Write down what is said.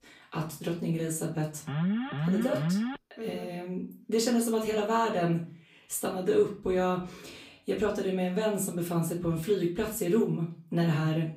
att drottning Elizabeth hade dött. Mm. Eh, det kändes som att hela världen stannade upp. Och jag, jag pratade med en vän som befann sig på en flygplats i Rom när det här